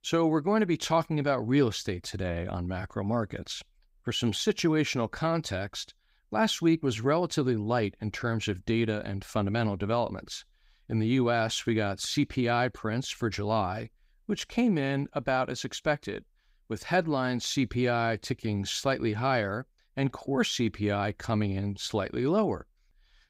So, we're going to be talking about real estate today on macro markets. For some situational context, last week was relatively light in terms of data and fundamental developments. In the US, we got CPI prints for July, which came in about as expected, with headline CPI ticking slightly higher and core CPI coming in slightly lower.